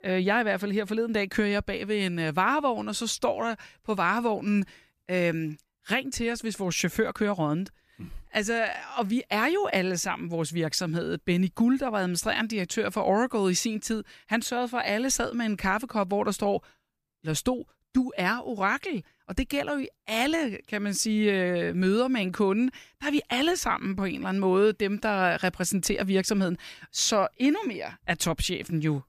Uh, jeg er i hvert fald her forleden dag, kører jeg bag ved en uh, varevogn, og så står der på varevognen, uh, ring til os, hvis vores chauffør kører rundt. Altså, og vi er jo alle sammen vores virksomhed. Benny Guld, der var administrerende direktør for Oracle i sin tid, han sørgede for, at alle sad med en kaffekop, hvor der står, eller stod, du er orakel. Og det gælder jo i alle, kan man sige, møder med en kunde. Der er vi alle sammen på en eller anden måde, dem, der repræsenterer virksomheden. Så endnu mere er topchefen jo,